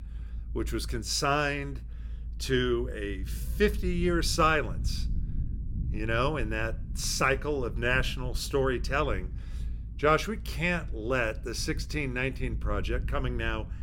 which was consigned to a 50 year silence, you know, in that cycle of national storytelling, Josh, we can't let the 1619 Project, coming now